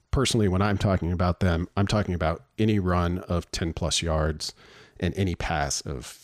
Personally, when I'm talking about them, I'm talking about any run of 10 plus yards and any pass of